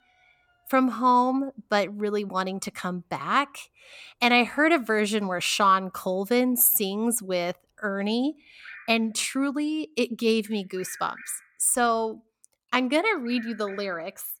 from home, but really wanting to come back. And I heard a version where Sean Colvin sings with Ernie, and truly it gave me goosebumps. So I'm going to read you the lyrics.